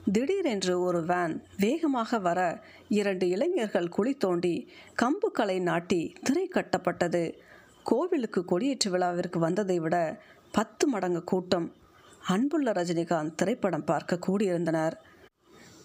திடீரென்று ஒரு வேன் வேகமாக வர இரண்டு இளைஞர்கள் குழி தோண்டி கம்பு நாட்டி திரை கட்டப்பட்டது கோவிலுக்கு கொடியேற்று விழாவிற்கு வந்ததை விட பத்து மடங்கு கூட்டம் அன்புள்ள ரஜினிகாந்த் திரைப்படம் பார்க்க கூடியிருந்தனர்